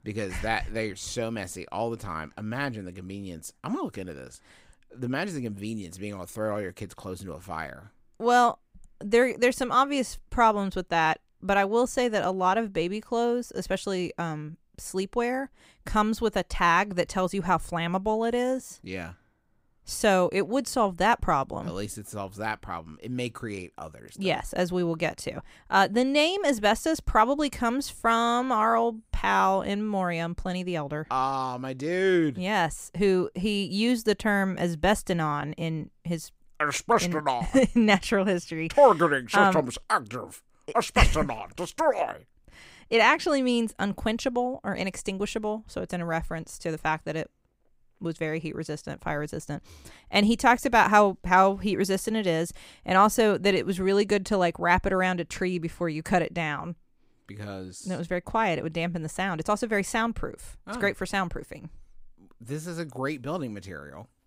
because that they're so messy all the time imagine the convenience i'm gonna look into this imagine the convenience of being able to throw all your kids clothes into a fire well there there's some obvious problems with that but i will say that a lot of baby clothes especially um sleepwear comes with a tag that tells you how flammable it is yeah so it would solve that problem. At least it solves that problem. It may create others. Though. Yes, as we will get to. Uh, the name asbestos probably comes from our old pal in memoriam, Pliny the Elder. Ah, uh, my dude. Yes, who he used the term asbestinon in his in, natural history. Targeting systems um, active. Asbestinon, destroy. it actually means unquenchable or inextinguishable. So it's in a reference to the fact that it was very heat resistant fire resistant and he talks about how how heat resistant it is and also that it was really good to like wrap it around a tree before you cut it down because and it was very quiet it would dampen the sound it's also very soundproof it's oh. great for soundproofing this is a great building material